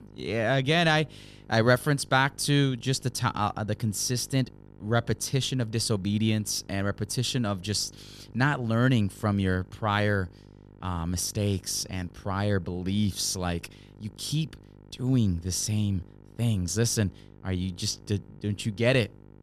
yeah. Again, I, I reference back to just the t- uh, the consistent repetition of disobedience and repetition of just not learning from your prior uh, mistakes and prior beliefs. Like you keep. Doing the same things. Listen, are you just don't you get it?